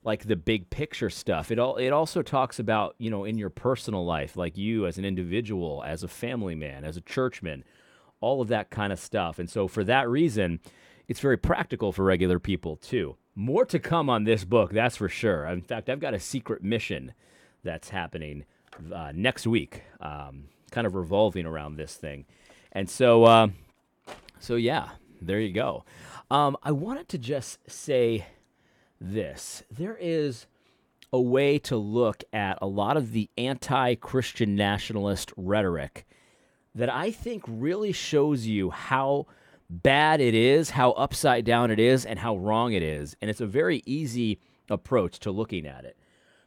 like the big picture stuff. it all it also talks about, you know, in your personal life, like you as an individual, as a family man, as a churchman, all of that kind of stuff. And so for that reason, it's very practical for regular people too. More to come on this book, that's for sure. In fact, I've got a secret mission. That's happening uh, next week, um, kind of revolving around this thing, and so, um, so yeah, there you go. Um, I wanted to just say this: there is a way to look at a lot of the anti-Christian nationalist rhetoric that I think really shows you how bad it is, how upside down it is, and how wrong it is, and it's a very easy approach to looking at it